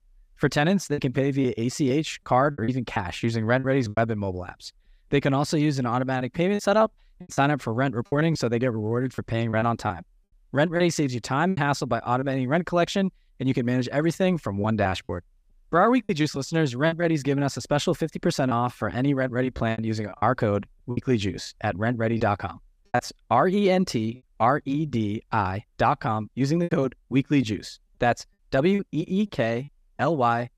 For tenants, they can pay via ACH, card, or even cash using Rent Ready's web and mobile apps. They can also use an automatic payment setup and sign up for rent reporting so they get rewarded for paying rent on time. Rent Ready saves you time and hassle by automating rent collection, and you can manage everything from one dashboard. For our weekly juice listeners, Rent ready's has given us a special 50% off for any rent ready plan using our code weeklyjuice at rentready.com. That's R E N T R E D I dot com using the code weeklyjuice. That's W E E K L Y